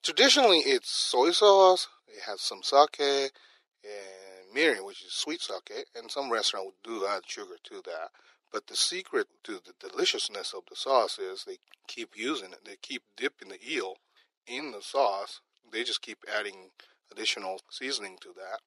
Traditionally, it's soy sauce. It has some sake and mirin, which is sweet sake, and some restaurant would do add sugar to that but the secret to the deliciousness of the sauce is they keep using it they keep dipping the eel in the sauce they just keep adding additional seasoning to that